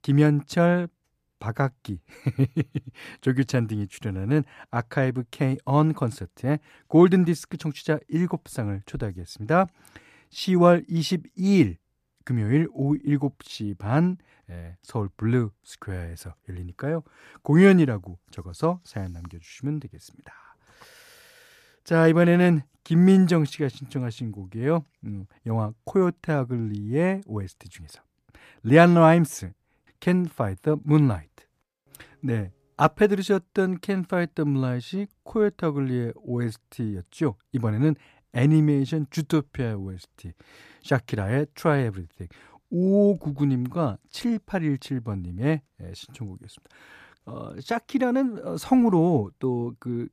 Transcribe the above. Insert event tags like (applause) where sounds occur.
김현철 박학기, (laughs) 조규찬 등이 출연하는 아카이브 K-ON 콘서트에 골든디스크 청취자 7상을 초대하겠습니다. 10월 22일 금요일 오후 7시 반에 서울 블루스퀘어에서 열리니까요. 공연이라고 적어서 사연 남겨주시면 되겠습니다. 자 이번에는 김민정 씨가 신청하신 곡이에요. 음 영화 코요타글리의 OST 중에서 리안 라임스. Can't Fight the Moonlight 네, 앞에 들으셨던 Can't Fight the Moonlight이 코에타글리의 OST였죠 이번에는 애니메이션 주토피아의 OST 샤키라의 Try Everything 5599님과 7817번님의 신청곡이었습니다 어, 샤키라는 성으로 또그